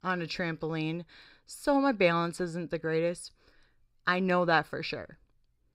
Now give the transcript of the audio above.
on a trampoline, so my balance isn't the greatest. I know that for sure.